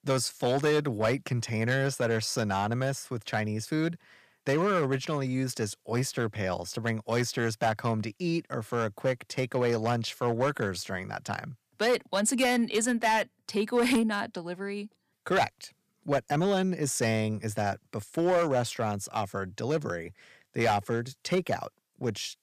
those folded white containers that are synonymous with chinese food they were originally used as oyster pails to bring oysters back home to eat or for a quick takeaway lunch for workers during that time. but once again isn't that takeaway not delivery correct what emily is saying is that before restaurants offered delivery they offered takeout which